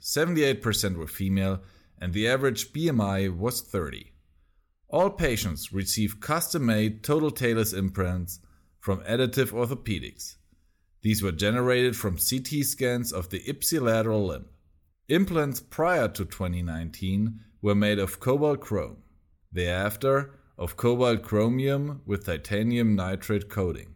78% were female, and the average BMI was 30. All patients received custom made total talus imprints from additive orthopedics. These were generated from CT scans of the ipsilateral limb. Implants prior to 2019 were made of cobalt chrome, thereafter, of cobalt chromium with titanium nitrate coating.